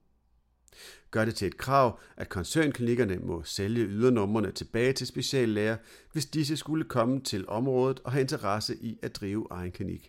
Gør det til et krav, at koncernklinikkerne må sælge ydernumrene tilbage til speciallæger, hvis disse skulle komme til området og have interesse i at drive egen klinik.